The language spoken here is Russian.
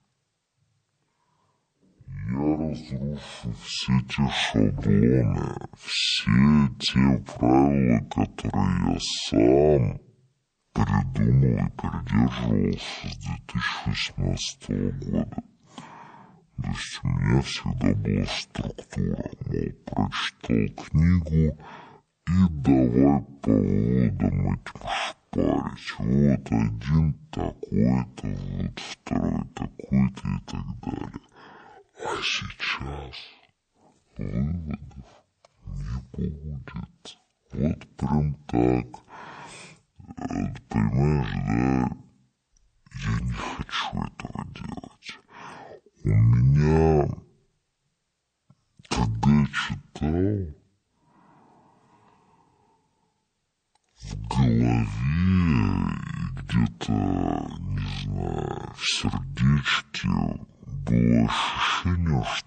Я разрушу все эти шаблоны, все те правила, которые я сам придумал и придерживался с 2018 года. То есть у меня всегда была структура. Мол, прочитал книгу и давай по выводам этим шпарить. Вот один такой-то, вот второй такой-то и так далее. А сейчас выводов не будет. Вот прям так. Понимаешь, да? Я не хочу этого делать. У меня, когда я читал, в голове и где-то, не знаю, в сердечке было ощущение,